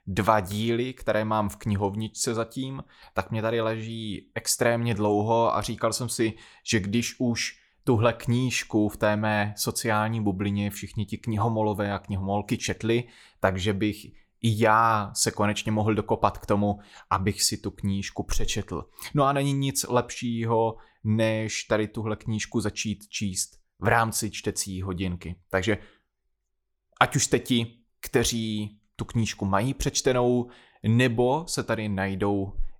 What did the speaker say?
Dva díly, které mám v knihovničce zatím, tak mě tady leží extrémně dlouho a říkal jsem si, že když už tuhle knížku v té mé sociální bublině všichni ti knihomolové a knihomolky četli, takže bych i já se konečně mohl dokopat k tomu, abych si tu knížku přečetl. No a není nic lepšího, než tady tuhle knížku začít číst v rámci čtecí hodinky. Takže ať už jste ti, kteří tu knížku mají přečtenou, nebo se tady najdou